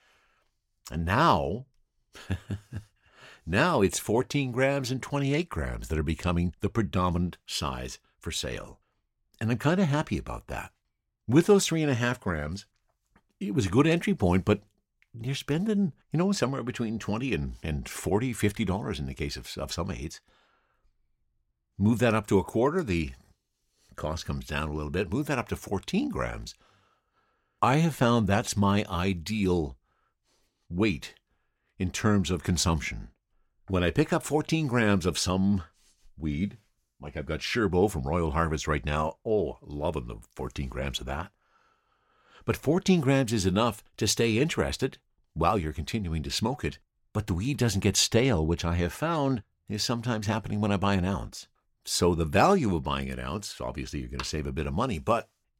And now, now it's 14 grams and 28 grams that are becoming the predominant size for sale. And I'm kind of happy about that. With those three and a half grams, it was a good entry point, but you're spending, you know, somewhere between 20 and, and 40, 50 dollars in the case of, of some AIDS. Move that up to a quarter, the cost comes down a little bit. Move that up to 14 grams. I have found that's my ideal weight in terms of consumption. When I pick up 14 grams of some weed. Like, I've got Sherbo from Royal Harvest right now. Oh, loving the 14 grams of that. But 14 grams is enough to stay interested while you're continuing to smoke it. But the weed doesn't get stale, which I have found is sometimes happening when I buy an ounce. So, the value of buying an ounce obviously, you're going to save a bit of money, but